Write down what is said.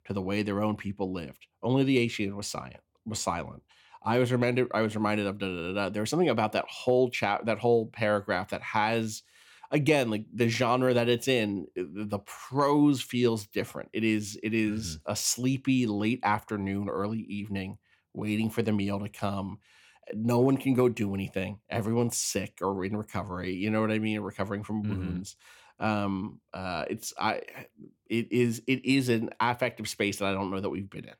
to the way their own people lived. Only the Asian was silent. I was reminded I was reminded of da, da, da, da. there was something about that whole chat that whole paragraph that has again like the genre that it's in. The prose feels different. It is it is mm-hmm. a sleepy late afternoon early evening waiting for the meal to come. No one can go do anything. Mm-hmm. Everyone's sick or in recovery. You know what I mean? Recovering from mm-hmm. wounds. Um, uh, it's I it is it is an affective space that I don't know that we've been in.